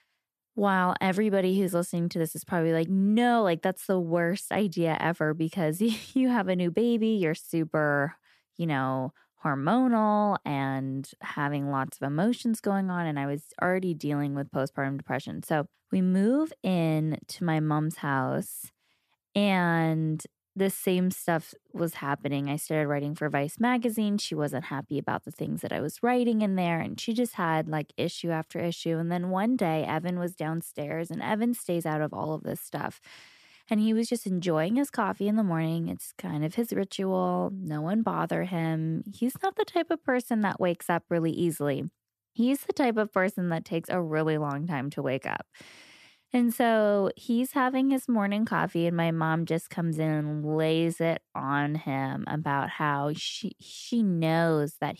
while everybody who's listening to this is probably like, no, like that's the worst idea ever because you have a new baby, you're super, you know hormonal and having lots of emotions going on and I was already dealing with postpartum depression. So, we move in to my mom's house and the same stuff was happening. I started writing for Vice magazine. She wasn't happy about the things that I was writing in there and she just had like issue after issue and then one day Evan was downstairs and Evan stays out of all of this stuff and he was just enjoying his coffee in the morning it's kind of his ritual no one bother him he's not the type of person that wakes up really easily he's the type of person that takes a really long time to wake up and so he's having his morning coffee and my mom just comes in and lays it on him about how she she knows that